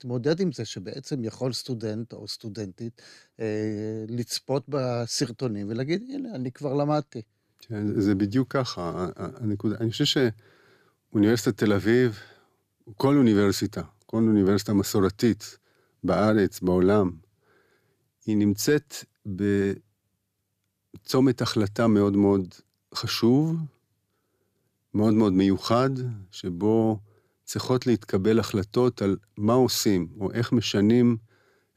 עם זה שבעצם יכול סטודנט או סטודנטית לצפות בסרטונים ולהגיד, הנה, אני כבר למדתי. כן, זה בדיוק ככה. אני חושב שאוניברסיטת תל אביב, כל אוניברסיטה, כל אוניברסיטה מסורתית, בארץ, בעולם, היא נמצאת בצומת החלטה מאוד מאוד חשוב, מאוד מאוד מיוחד, שבו צריכות להתקבל החלטות על מה עושים, או איך משנים